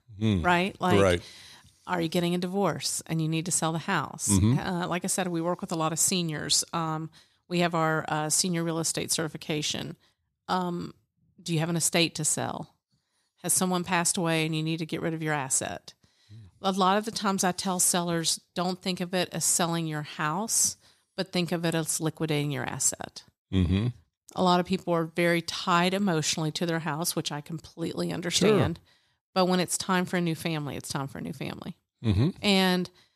Right? Like right. Are you getting a divorce and you need to sell the house? Mm-hmm. Uh, like I said, we work with a lot of seniors. Um, we have our uh, senior real estate certification. Um, do you have an estate to sell? Has someone passed away and you need to get rid of your asset? A lot of the times I tell sellers, don't think of it as selling your house, but think of it as liquidating your asset. Mm-hmm. A lot of people are very tied emotionally to their house, which I completely understand. Sure. But when it's time for a new family, it's time for a new family. Mm-hmm. and